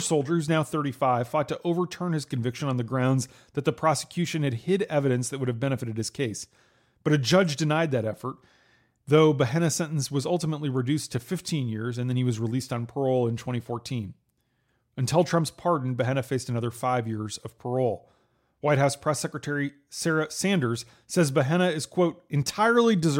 soldier, who's now 35, fought to overturn his conviction on the grounds that the prosecution had hid evidence that would have benefited his case. But a judge denied that effort, though Behenna's sentence was ultimately reduced to 15 years, and then he was released on parole in 2014. Until Trump's pardon, Behenna faced another five years of parole. White House Press Secretary Sarah Sanders says Behenna is, quote, entirely